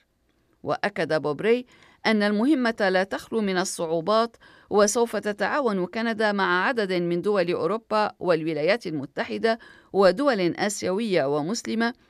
واكد بوبري ان المهمه لا تخلو من الصعوبات وسوف تتعاون كندا مع عدد من دول اوروبا والولايات المتحده ودول اسيويه ومسلمه